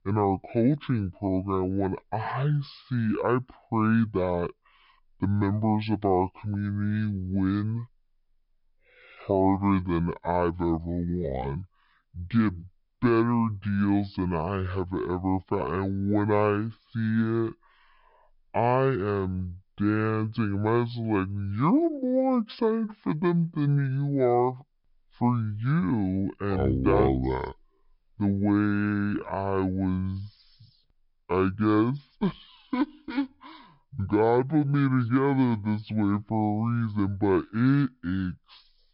in our coaching program, when I see, I pray that the members of our community win harder than I've ever won, get better deals than I have ever found. And when I see it, I am dancing. I'm like, you're more excited for them than you are. For you, and I that's love that the way I was. I guess God put me together this way for a reason. But it